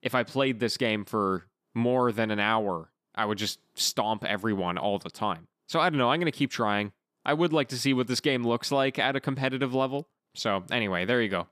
if I played this game for more than an hour, I would just stomp everyone all the time. So I don't know, I'm gonna keep trying. I would like to see what this game looks like at a competitive level. So anyway, there you go.